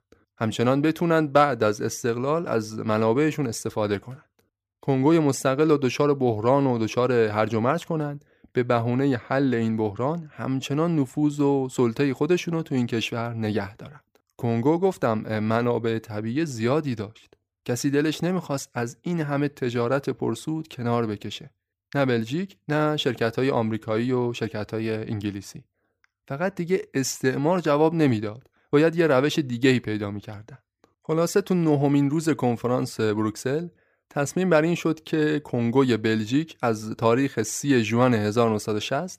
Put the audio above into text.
همچنان بتونن بعد از استقلال از منابعشون استفاده کنند کنگو مستقل و دچار بحران و دچار هرج و مرج کنند به بهونه حل این بحران همچنان نفوذ و سلطه خودشون رو تو این کشور نگه دارن کنگو گفتم منابع طبیعی زیادی داشت کسی دلش نمیخواست از این همه تجارت پرسود کنار بکشه نه بلژیک نه شرکت های آمریکایی و شرکت های انگلیسی فقط دیگه استعمار جواب نمیداد باید یه روش دیگه هی پیدا میکردن خلاصه تو نهمین روز کنفرانس بروکسل تصمیم بر این شد که کنگو بلژیک از تاریخ سی جوان